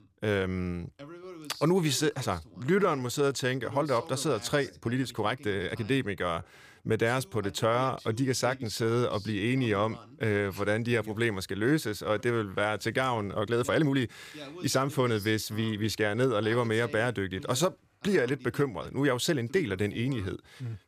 Øhm, og nu er vi... Altså, lytteren må sidde og tænke, hold det op, der sidder tre politisk korrekte akademikere med deres på det tørre, og de kan sagtens sidde og blive enige om, øh, hvordan de her problemer skal løses, og det vil være til gavn og glæde for alle mulige i samfundet, hvis vi, vi skal ned og lever mere bæredygtigt. Og så bliver jeg lidt bekymret. Nu er jeg jo selv en del af den enighed. Mm.